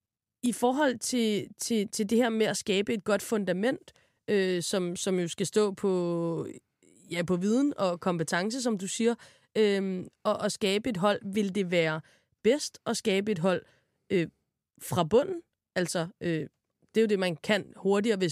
i forhold til, til, til det her med at skabe et godt fundament øh, som som jo skal stå på ja på viden og kompetence som du siger øh, og, og skabe et hold vil det være bedst at skabe et hold øh, fra bunden altså øh, det er jo det, man kan hurtigere,